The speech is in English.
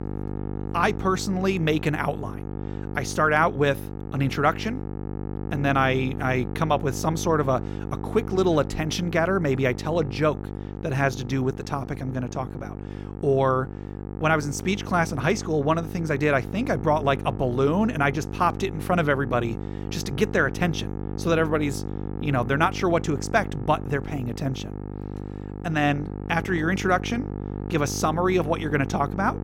I personally make an outline. I start out with an introduction and then I, I come up with some sort of a, a quick little attention getter. Maybe I tell a joke that has to do with the topic I'm going to talk about. Or when I was in speech class in high school, one of the things I did, I think I brought like a balloon and I just popped it in front of everybody just to get their attention so that everybody's, you know, they're not sure what to expect, but they're paying attention. And then after your introduction, give a summary of what you're going to talk about.